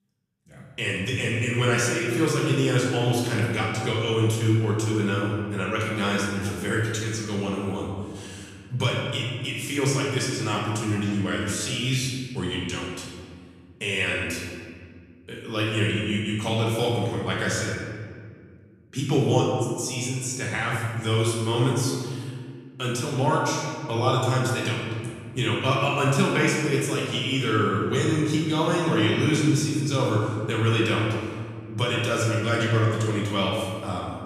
And, and and when I say it feels like Indiana's almost kind of got to go O-2 2 or 2-0, and, and I recognize that there's a very good chance it'll go one and one. But it, it feels like this is an opportunity you either seize or you don't. And, like, you know, you, you called it a fulcrum point. Like I said, people want seasons to have those moments. Until March, a lot of times they don't. Yeah. You know, uh, until basically it's like you either win and keep going or you lose and the season's over. They really don't. But it doesn't. I'm glad you brought up the 2012 um,